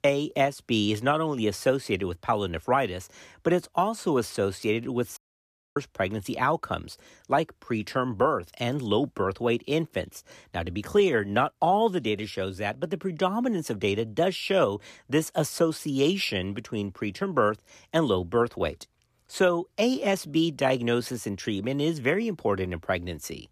ASB is not only associated with polynephritis, but it's also associated with some adverse pregnancy outcomes, like preterm birth and low birth weight infants. Now, to be clear, not all the data shows that, but the predominance of data does show this association between preterm birth and low birth weight. So, ASB diagnosis and treatment is very important in pregnancy